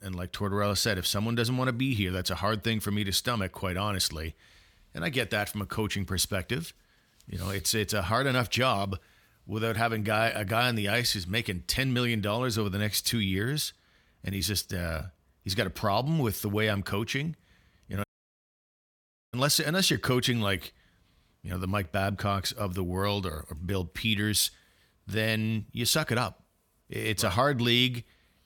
and like Tortorella said, if someone doesn't want to be here, that's a hard thing for me to stomach. Quite honestly. And I get that from a coaching perspective. You know, it's, it's a hard enough job without having guy, a guy on the ice who's making $10 million over the next two years. And he's just, uh, he's got a problem with the way I'm coaching. You know, unless, unless you're coaching like, you know, the Mike Babcocks of the world or, or Bill Peters, then you suck it up. It's right. a hard league,